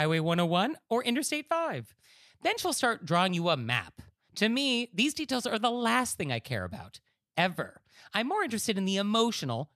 101 or interstate 5 then she'll start drawing you a map to me, these details are the last thing I care about ever. I'm more interested in the emotional